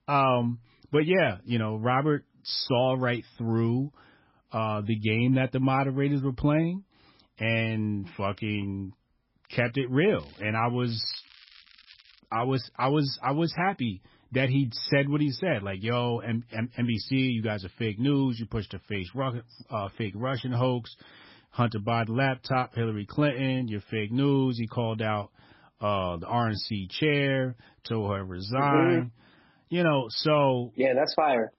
Um but yeah, you know, Robert saw right through uh the game that the moderators were playing and fucking kept it real and I was I was I was I was happy. That he said what he said, like, yo, M- M- NBC, you guys are fake news. You pushed a fake, ruck- uh, fake Russian hoax. Hunter Biden laptop, Hillary Clinton, you fake news. He called out uh, the RNC chair to resign. Mm-hmm. You know, so. Yeah, that's fire.